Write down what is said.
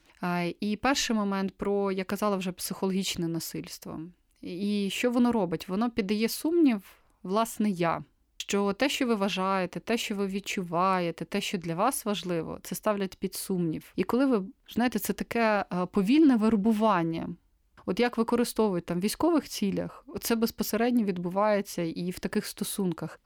І перший момент про я казала вже психологічне насильство. І що воно робить? Воно піддає сумнів, власне, я що те, що ви вважаєте, те, що ви відчуваєте, те, що для вас важливо, це ставлять під сумнів. І коли ви знаєте, це таке повільне виробування, от як використовують там в військових цілях, це безпосередньо відбувається і в таких стосунках.